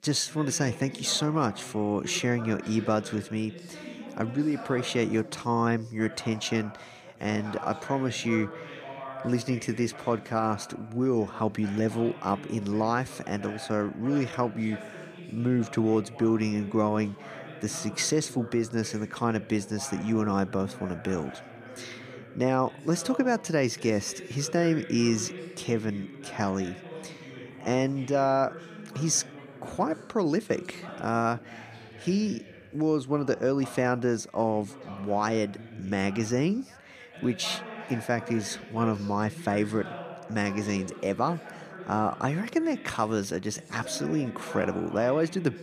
Just want to say thank you so much for sharing your earbuds with me. I really appreciate your time, your attention, and I promise you listening to this podcast will help you level up in life and also really help you move towards building and growing the successful business and the kind of business that you and i both want to build now let's talk about today's guest his name is kevin kelly and uh, he's quite prolific uh, he was one of the early founders of wired magazine which in fact is one of my favourite magazines ever uh, i reckon their covers are just absolutely incredible they always do the